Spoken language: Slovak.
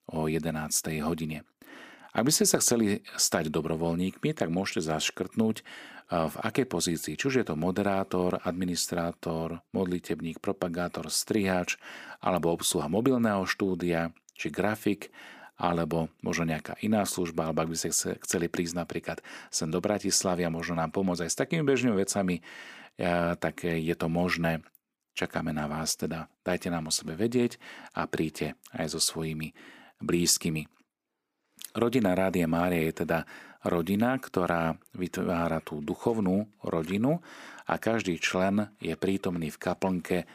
o 11. hodine. Ak by ste sa chceli stať dobrovoľníkmi, tak môžete zaškrtnúť v akej pozícii, čiže je to moderátor, administrátor, modlitebník, propagátor, strihač alebo obsluha mobilného štúdia, či grafik, alebo možno nejaká iná služba, alebo ak by ste chceli prísť napríklad sem do Bratislavy a možno nám pomôcť aj s takými bežnými vecami, tak je to možné. Čakáme na vás, teda dajte nám o sebe vedieť a príďte aj so svojimi blízkymi. Rodina Rádia Mária je teda rodina, ktorá vytvára tú duchovnú rodinu, a každý člen je prítomný v kaplnke